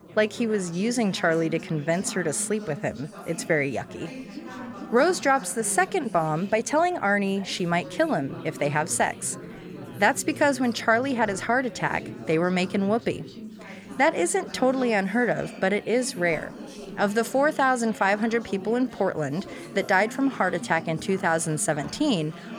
Like he was using Charlie to convince her to sleep with him. It's very yucky. Rose drops the second bomb by telling Arnie she might kill him if they have sex. That's because when Charlie had his heart attack, they were making whoopee. That isn't totally unheard of, but it is rare. Of the 4,500 people in Portland that died from a heart attack in 2017,